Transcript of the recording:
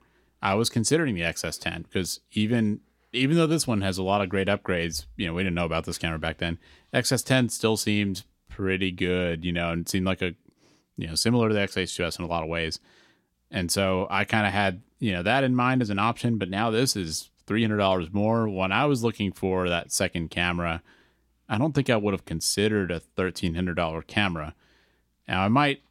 I was considering the XS ten because even even though this one has a lot of great upgrades, you know, we didn't know about this camera back then. XS ten still seemed Pretty good, you know, and it seemed like a you know similar to the XH2S in a lot of ways, and so I kind of had you know that in mind as an option, but now this is $300 more. When I was looking for that second camera, I don't think I would have considered a $1,300 camera. Now, I might